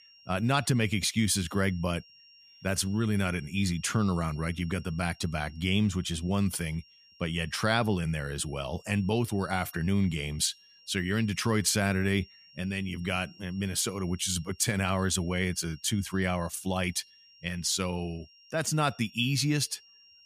Uh, not to make excuses, Greg, but that's really not an easy turnaround, right? You've got the back-to-back games, which is one thing, but you had travel in there as well, and both were afternoon games. So you're in Detroit Saturday, and then you've got Minnesota, which is about ten hours away. It's a two-three hour flight. And so that's not the easiest